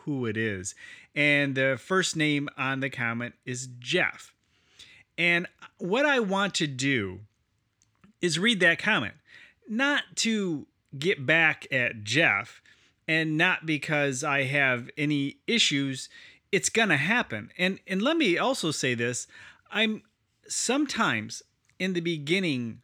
it is and the first name on the comment is Jeff and what i want to do is read that comment not to get back at Jeff and not because i have any issues it's going to happen and and let me also say this i'm sometimes in the beginning